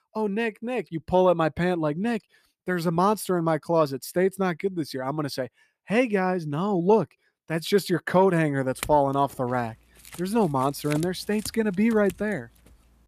oh, Nick, Nick, you pull at my pant like, Nick. There's a monster in my closet. State's not good this year, I'm going to say. Hey guys, no, look. That's just your coat hanger that's fallen off the rack. There's no monster in there. State's going to be right there.